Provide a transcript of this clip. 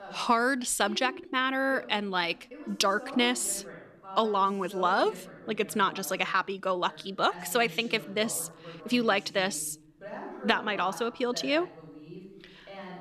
hard subject matter and like darkness along with love like it's not just like a happy go lucky book. So I think if this if you liked this, that might also appeal to you.